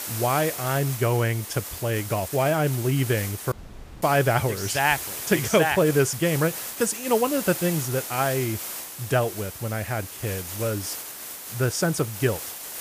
why I'm going to play golf, why I'm leaving for five hours exactly, to exactly. go play this game right because you know one of the things that I dealt with when I had kids was the sense of guilt